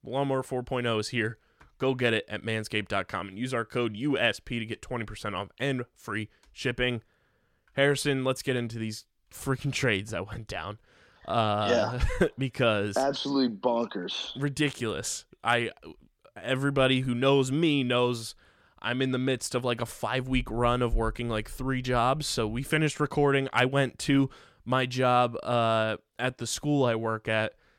Lawnmower 4.0 is here. Go get it at manscaped.com and use our code USP to get 20% off and free shipping. Harrison, let's get into these freaking trades that went down. Uh, yeah. Because. Absolutely bonkers. Ridiculous. I. Everybody who knows me knows i'm in the midst of like a five week run of working like three jobs so we finished recording i went to my job uh, at the school i work at